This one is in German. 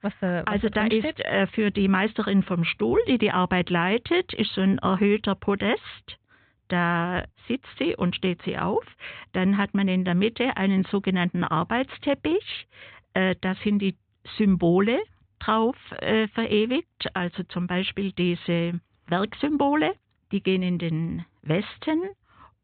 Was da, was also da, da ist äh, für die Meisterin vom Stuhl, die die Arbeit leitet, ist so ein erhöhter Podest. Da sitzt sie und steht sie auf. Dann hat man in der Mitte einen sogenannten Arbeitsteppich. Äh, da sind die Symbole drauf äh, verewigt. Also zum Beispiel diese Werksymbole, die gehen in den Westen